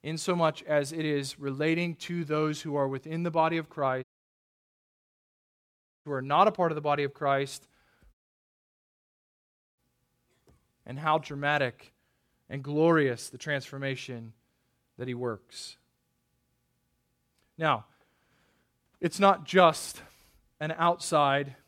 in so much as it is relating to those who are within the body of Christ who are not a part of the body of Christ and how dramatic and glorious the transformation that he works. Now, it's not just an outside.